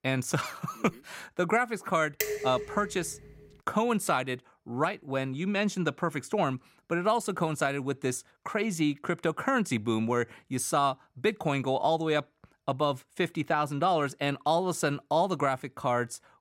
and so mm-hmm. the graphics card uh, purchase coincided. Right when you mentioned the perfect storm, but it also coincided with this crazy cryptocurrency boom where you saw Bitcoin go all the way up above $50,000 and all of a sudden all the graphic cards